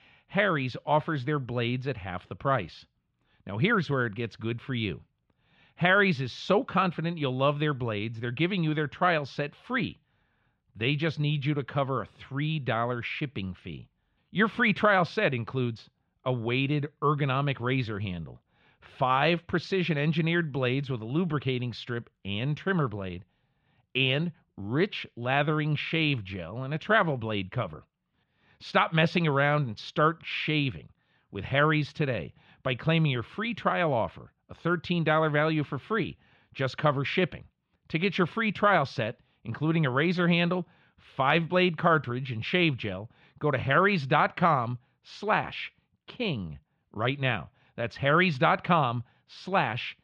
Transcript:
Harry's offers their blades at half the price. Now, here's where it gets good for you. Harry's is so confident you'll love their blades, they're giving you their trial set free. They just need you to cover a $3 shipping fee. Your free trial set includes a weighted ergonomic razor handle, five precision engineered blades with a lubricating strip and trimmer blade, and rich lathering shave gel and a travel blade cover stop messing around and start shaving with harry's today by claiming your free trial offer a $13 value for free just cover shipping to get your free trial set including a razor handle five blade cartridge and shave gel go to harry's.com slash king right now that's harry's.com slash